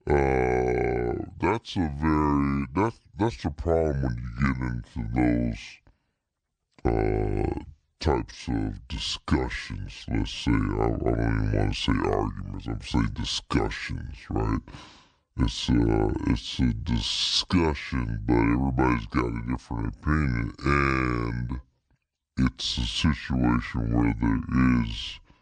that's a very that's that's a problem when you get into those uh, types of discussions, let's say. I, I don't even want to say arguments. I'm saying discussions, right? It's uh it's a discussion, but everybody's got a different opinion and it's a situation where there is